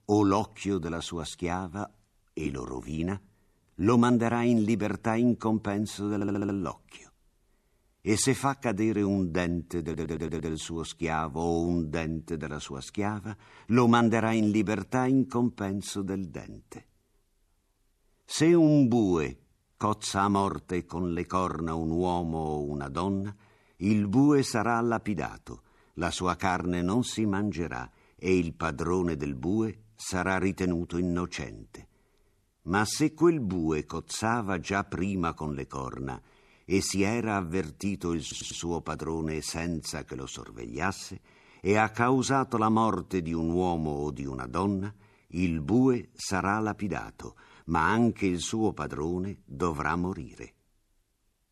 o l'occhio della sua schiava, e lo rovina, lo manderai in libertà in compenso dell'occhio. E se fa cadere un dente del suo schiavo o un dente della sua schiava, lo manderà in libertà in compenso del dente. Se un bue cozza a morte con le corna un uomo o una donna, il bue sarà lapidato, la sua carne non si mangerà, e il padrone del bue sarà ritenuto innocente. Ma se quel bue cozzava già prima con le corna, e si era avvertito il suo padrone senza che lo sorvegliasse, e ha causato la morte di un uomo o di una donna, il bue sarà lapidato, ma anche il suo padrone dovrà morire.